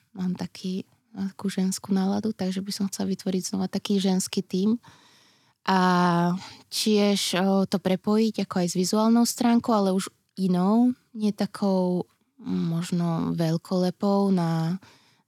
mám, taký, mám takú ženskú náladu, takže by som chcela vytvoriť znova taký ženský tím a tiež to prepojiť ako aj s vizuálnou stránkou, ale už inou, nie takou možno veľkolepou na,